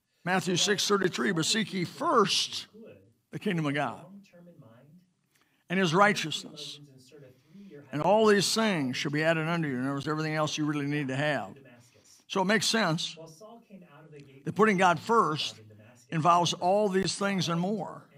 matthew 6.33 but seek ye first the kingdom of god and his righteousness and all these things shall be added unto you and there's everything else you really need to have so it makes sense that putting god first involves all these things and more